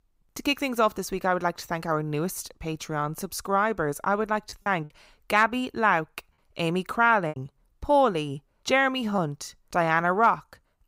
To kick things off this week, I would like to thank our newest Patreon subscribers. I would like to thank Gabby Lauk, Amy Crowling, Paulie, Jeremy Hunt, Diana Rock,